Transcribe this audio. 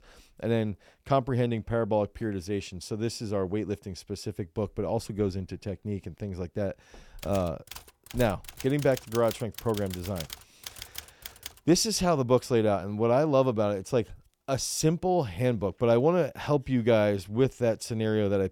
and then comprehending parabolic periodization. So this is our weightlifting specific book, but it also goes into technique and things like that. Uh, now, getting back to garage strength program design. This is how the book's laid out and what I love about it, it's like a simple handbook, but I want to help you guys with that scenario that I